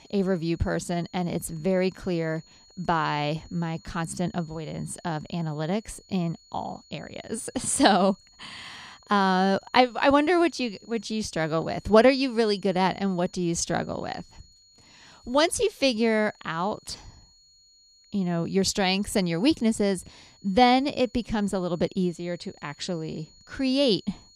a review person, and it's very clear by my constant avoidance of analytics in all areas. So uh, I, I wonder what you what you struggle with. What are you really good at and what do you struggle with? Once you figure out you know your strengths and your weaknesses then it becomes a little bit easier to actually create